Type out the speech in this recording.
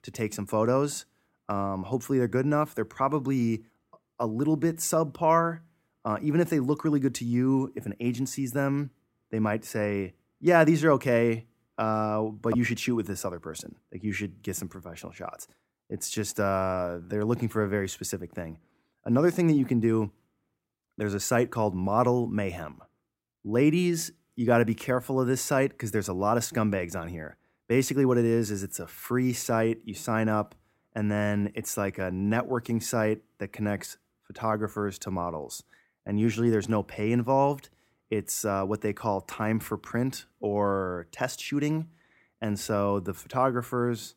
to take some photos. Um, hopefully, they're good enough. They're probably a little bit subpar. Uh, even if they look really good to you, if an agent sees them, they might say, Yeah, these are okay, uh, but you should shoot with this other person. Like you should get some professional shots. It's just uh, they're looking for a very specific thing. Another thing that you can do, there's a site called Model Mayhem. Ladies, you got to be careful of this site because there's a lot of scumbags on here. Basically, what it is, is it's a free site. You sign up and then it's like a networking site that connects. Photographers to models. And usually there's no pay involved. It's uh, what they call time for print or test shooting. And so the photographers,